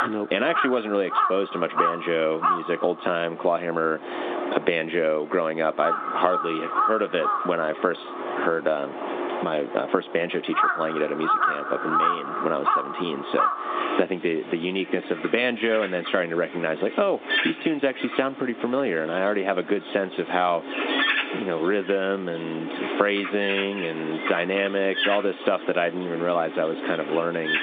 nope. and I actually wasn't really exposed to much banjo music, old time clawhammer uh, banjo, growing up. I hardly heard of it when I first heard uh, my uh, first banjo teacher playing it at a music camp up in Maine when I was seventeen. So, I think the the uniqueness of the banjo, and then starting to recognize like, oh, these tunes actually sound pretty familiar, and I already have a good sense of how. You know, rhythm and phrasing and dynamics, all this stuff that I didn't even realize I was kind of learning